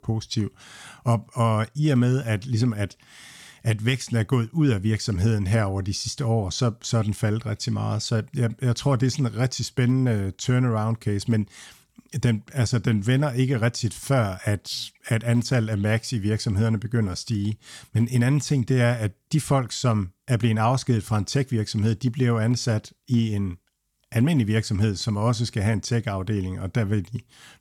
Og, og i og med, at, ligesom at, at væksten er gået ud af virksomheden her over de sidste år, så, så er den faldet rigtig meget. Så jeg, jeg tror, det er sådan en rigtig spændende turnaround-case, men... Den, altså den vender ikke rigtigt før, at, at antallet af Macs i virksomhederne begynder at stige. Men en anden ting det er, at de folk, som er blevet afskedet fra en tech-virksomhed, de bliver jo ansat i en almindelig virksomhed, som også skal have en tech-afdeling, og der vil de